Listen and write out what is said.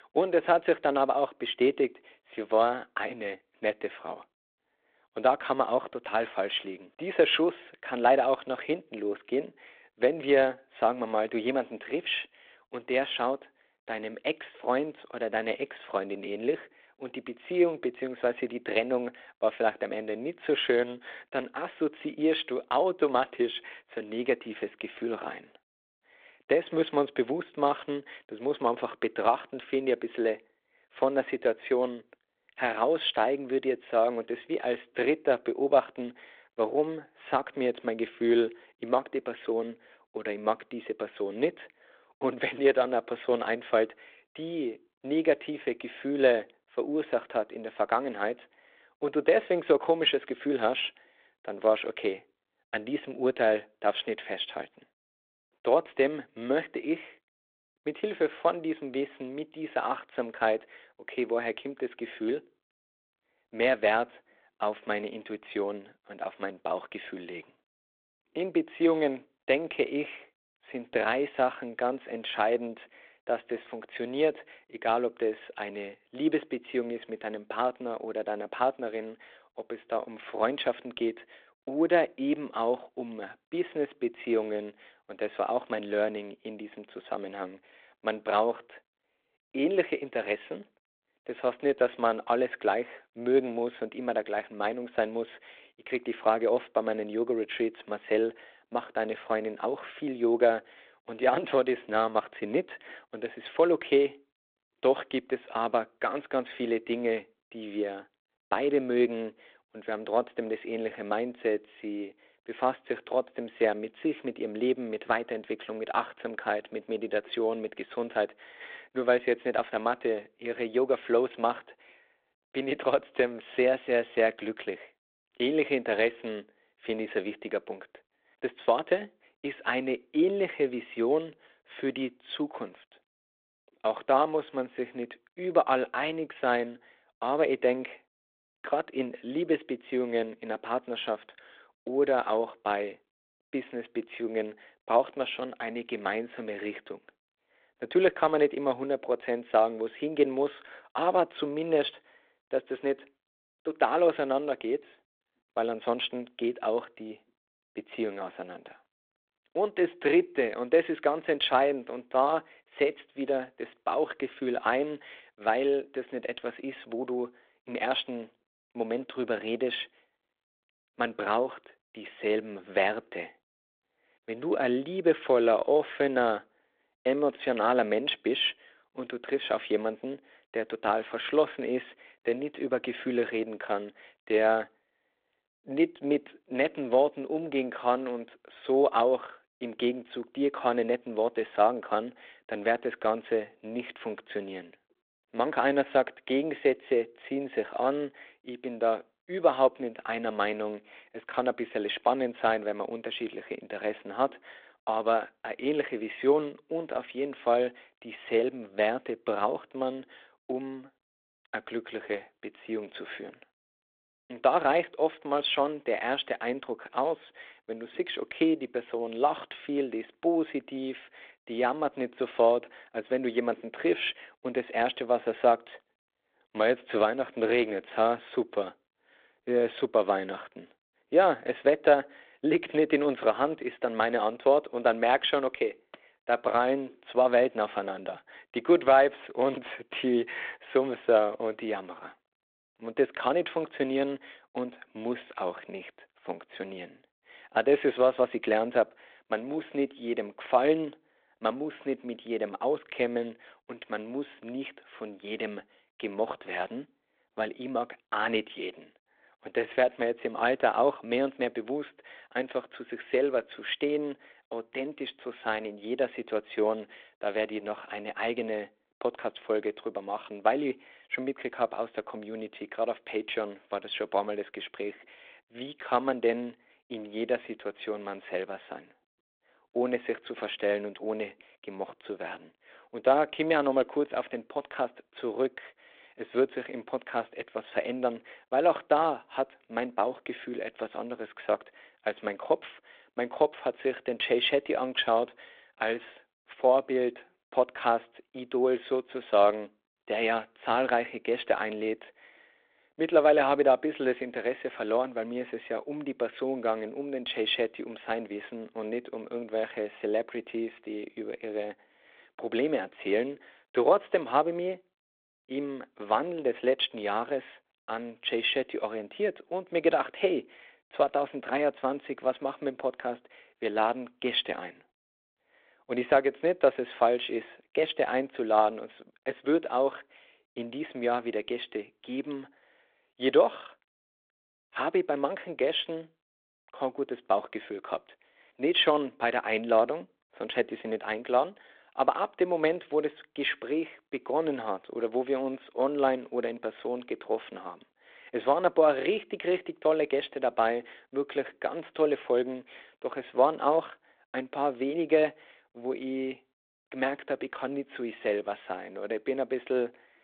Und es hat sich dann aber auch bestätigt, sie war eine nette Frau. Und da kann man auch total falsch liegen. Dieser Schuss kann leider auch nach hinten losgehen, wenn wir, sagen wir mal, du jemanden triffst und der schaut deinem Ex-Freund oder deiner Ex-Freundin ähnlich und die Beziehung bzw. die Trennung war vielleicht am Ende nicht so schön, dann assoziierst du automatisch so ein negatives Gefühl rein. Das müssen wir uns bewusst machen, das muss man einfach betrachten, finde ich ein bisschen von der Situation heraussteigen, würde ich jetzt sagen, und das wie als Dritter beobachten, warum sagt mir jetzt mein Gefühl, ich mag die Person oder ich mag diese Person nicht. Und wenn dir dann eine Person einfällt, die negative Gefühle, Verursacht hat in der Vergangenheit und du deswegen so ein komisches Gefühl hast, dann warst du, okay, an diesem Urteil darfst du nicht festhalten. Trotzdem möchte ich mit Hilfe von diesem Wissen, mit dieser Achtsamkeit, okay, woher kommt das Gefühl, mehr Wert auf meine Intuition und auf mein Bauchgefühl legen. In Beziehungen denke ich, sind drei Sachen ganz entscheidend, dass das funktioniert, egal ob das eine Liebesbeziehung ist mit deinem Partner oder deiner Partnerin, ob es da um Freundschaften geht oder eben auch um Businessbeziehungen. Und das war auch mein Learning in diesem Zusammenhang. Man braucht ähnliche Interessen. Das heißt nicht, dass man alles gleich mögen muss und immer der gleichen Meinung sein muss. Ich kriege die Frage oft bei meinen Yoga-Retreats, Marcel, macht deine Freundin auch viel Yoga? Und die Antwort ist, na, macht sie nicht. Und das ist voll okay. Doch gibt es aber ganz, ganz viele Dinge, die wir beide mögen. Und wir haben trotzdem das ähnliche Mindset. Sie befasst sich trotzdem sehr mit sich, mit ihrem Leben, mit Weiterentwicklung, mit Achtsamkeit, mit Meditation, mit Gesundheit. Nur weil sie jetzt nicht auf der Matte ihre Yoga Flows macht, bin ich trotzdem sehr, sehr, sehr glücklich. Ähnliche Interessen finde ich ein wichtiger Punkt. Das zweite ist eine ähnliche Vision für die Zukunft. Auch da muss man sich nicht überall einig sein, aber ich denke, Gerade in Liebesbeziehungen, in einer Partnerschaft oder auch bei Businessbeziehungen braucht man schon eine gemeinsame Richtung. Natürlich kann man nicht immer 100% sagen, wo es hingehen muss, aber zumindest, dass das nicht total auseinander geht, weil ansonsten geht auch die Beziehung auseinander. Und das Dritte, und das ist ganz entscheidend, und da setzt wieder das Bauchgefühl ein, weil das nicht etwas ist, wo du im ersten, Moment drüber redest, man braucht dieselben Werte. Wenn du ein liebevoller, offener, emotionaler Mensch bist und du triffst auf jemanden, der total verschlossen ist, der nicht über Gefühle reden kann, der nicht mit netten Worten umgehen kann und so auch im Gegenzug dir keine netten Worte sagen kann, dann wird das Ganze nicht funktionieren. Manch einer sagt, Gegensätze ziehen sich an. Ich bin da überhaupt nicht einer Meinung. Es kann ein bisschen spannend sein, wenn man unterschiedliche Interessen hat. Aber eine ähnliche Vision und auf jeden Fall dieselben Werte braucht man, um eine glückliche Beziehung zu führen. Und da reicht oftmals schon der erste Eindruck aus, wenn du siehst, okay, die Person lacht viel, die ist positiv, die jammert nicht sofort, als wenn du jemanden triffst und das Erste, was er sagt, mal jetzt zu Weihnachten regnet ha, super, ja, super Weihnachten. Ja, das Wetter liegt nicht in unserer Hand, ist dann meine Antwort. Und dann merkst du schon, okay, da prallen zwei Welten aufeinander. Die Good Vibes und die Sumser und die Jammerer. Und das kann nicht funktionieren und muss auch nicht funktionieren. Aber das ist was, was ich gelernt habe. Man muss nicht jedem gefallen, man muss nicht mit jedem auskämmen und man muss nicht von jedem gemocht werden, weil ich mag auch nicht jeden. Und das wird mir jetzt im Alter auch mehr und mehr bewusst, einfach zu sich selber zu stehen, authentisch zu sein in jeder Situation. Da werde ich noch eine eigene Podcast-Folge drüber machen, weil ich schon mitgekriegt habe aus der Community. Gerade auf Patreon war das schon ein paar Mal das Gespräch: Wie kann man denn in jeder Situation man selber sein, ohne sich zu verstellen und ohne gemocht zu werden? Und da kime ja noch mal kurz auf den Podcast zurück. Es wird sich im Podcast etwas verändern, weil auch da hat mein Bauchgefühl etwas anderes gesagt als mein Kopf. Mein Kopf hat sich den Jay Shetty angeschaut als Vorbild. Podcast-Idol sozusagen, der ja zahlreiche Gäste einlädt. Mittlerweile habe ich da ein bisschen das Interesse verloren, weil mir ist es ja um die Person gegangen, um den Jay Shetty, um sein Wissen und nicht um irgendwelche Celebrities, die über ihre Probleme erzählen. Trotzdem habe ich mich im Wandel des letzten Jahres an Jay Shetty orientiert und mir gedacht: hey, 2023, was machen wir im Podcast? Wir laden Gäste ein. Und ich sage jetzt nicht, dass es falsch ist, Gäste einzuladen. Es wird auch in diesem Jahr wieder Gäste geben. Jedoch habe ich bei manchen Gästen kein gutes Bauchgefühl gehabt. Nicht schon bei der Einladung, sonst hätte ich sie nicht eingeladen, aber ab dem Moment, wo das Gespräch begonnen hat oder wo wir uns online oder in Person getroffen haben. Es waren ein paar richtig, richtig tolle Gäste dabei, wirklich ganz tolle Folgen. Doch es waren auch ein paar wenige, wo ich gemerkt habe, ich kann nicht so ich selber sein oder ich bin ein bisschen